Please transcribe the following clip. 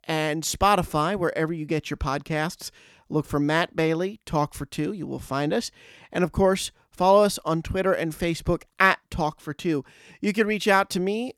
and spotify wherever you get your podcasts look for matt bailey talk for two you will find us and of course Follow us on Twitter and Facebook at Talk42. You can reach out to me